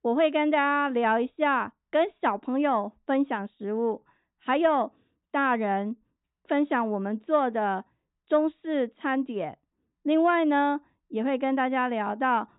我会跟大家聊一下。跟小朋友分享食物，还有大人分享我们做的中式餐点。另外呢，也会跟大家聊到